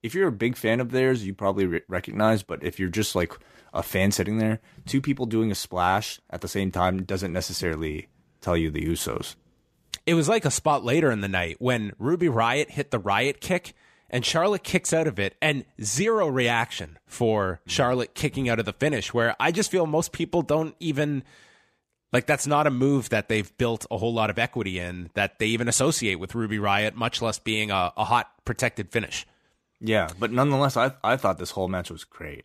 if you're a big fan of theirs, you probably re- recognize, but if you're just like a fan sitting there, two people doing a splash at the same time doesn't necessarily tell you the Usos. It was like a spot later in the night when Ruby Riot hit the riot kick and Charlotte kicks out of it and zero reaction for Charlotte kicking out of the finish, where I just feel most people don't even like that's not a move that they've built a whole lot of equity in that they even associate with Ruby Riot, much less being a, a hot, protected finish. Yeah, but nonetheless, I th- I thought this whole match was great.